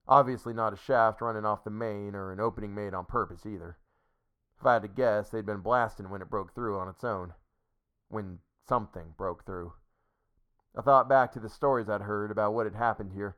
Obviously, not a shaft running off the main or an opening made on purpose either. If I had to guess, they'd been blasting when it broke through on its own. When something broke through. I thought back to the stories I'd heard about what had happened here,